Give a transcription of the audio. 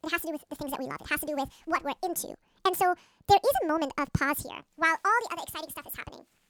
it has to do with the things that we love. It has to do with what we're into. And so there is a moment of pause here while all the other exciting stuff is happening,